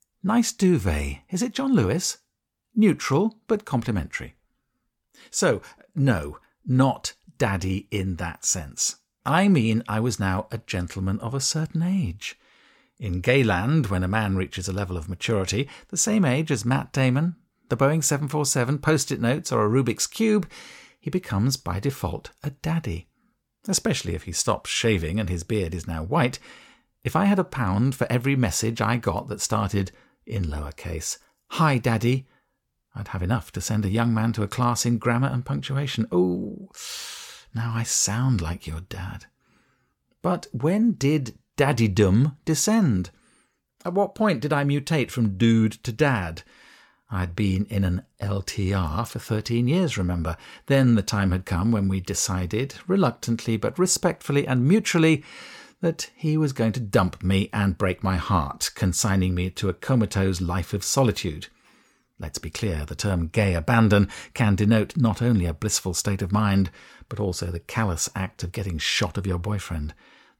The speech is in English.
nice duvet, is it John Lewis? Neutral, but complimentary. So, no, not daddy in that sense. I mean, I was now a gentleman of a certain age in gayland when a man reaches a level of maturity the same age as matt damon the boeing 747 post-it notes or a rubik's cube he becomes by default a daddy especially if he stops shaving and his beard is now white if i had a pound for every message i got that started in lower case hi daddy i'd have enough to send a young man to a class in grammar and punctuation oh now i sound like your dad but when did daddy-dum descend at what point did i mutate from dude to dad i'd been in an ltr for 13 years remember then the time had come when we decided reluctantly but respectfully and mutually that he was going to dump me and break my heart consigning me to a comatose life of solitude let's be clear the term gay abandon can denote not only a blissful state of mind but also the callous act of getting shot of your boyfriend